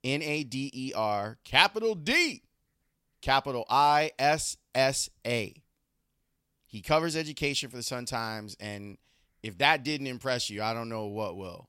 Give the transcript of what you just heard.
N A D E R, capital D, capital I S S A. He covers education for the Sun Times and. If that didn't impress you, I don't know what will.